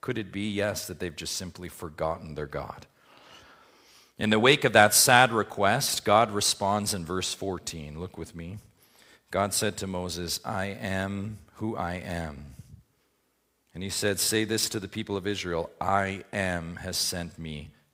Could it be, yes, that they've just simply forgotten their God? In the wake of that sad request, God responds in verse 14. Look with me. God said to Moses, I am. Who I am. And he said, Say this to the people of Israel I am, has sent me